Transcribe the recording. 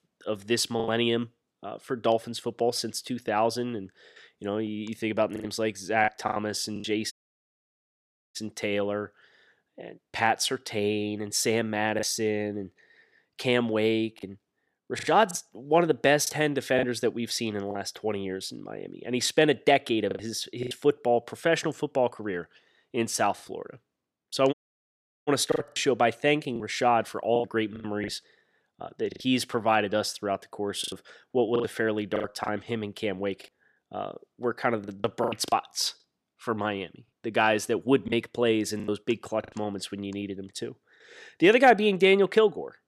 of this millennium uh, for dolphins football since 2000 and you know you, you think about names like zach thomas and jason taylor and Pat Sertain and Sam Madison and Cam Wake and Rashad's one of the best ten defenders that we've seen in the last twenty years in Miami, and he spent a decade of his his football professional football career in South Florida. So I want to start the show by thanking Rashad for all the great memories uh, that he's provided us throughout the course of what was a fairly dark time. Him and Cam Wake uh, were kind of the, the bright spots. For Miami, the guys that would make plays in those big clutch moments when you needed them to. The other guy being Daniel Kilgore.